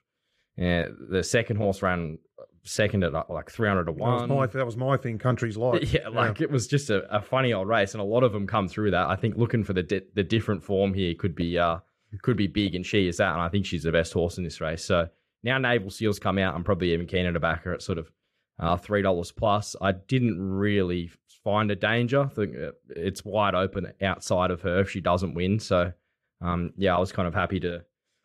yeah. The second horse ran second at like 300 to that one. Was my, that was my thing. Country's life. Yeah. yeah. Like it was just a, a funny old race. And a lot of them come through that. I think looking for the di- the different form here could be, uh, could be big. And she is that. And I think she's the best horse in this race. So now Naval Seals come out I'm probably even keen back backer at sort of, uh, three dollars plus. I didn't really find a danger. It's wide open outside of her if she doesn't win. So, um, yeah, I was kind of happy to